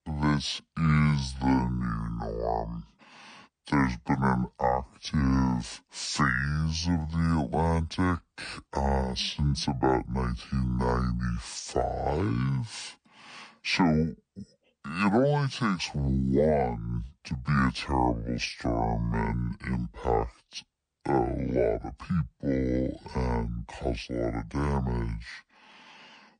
This is the new norm. There's been an active phase of the Atlantic uh, since about 1995. So, it only takes one to be a terrible storm and impact a lot of people and cause a lot of damage.